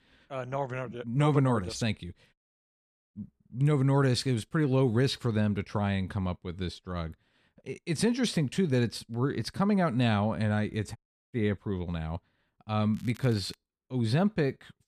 Uh Novo Nova yeah. thank you. Yep. Uh Novo it was pretty low risk for them to try and come up with this drug. It, it's interesting too that it's we're it's coming out now and I it has FDA approval now um because Ozempic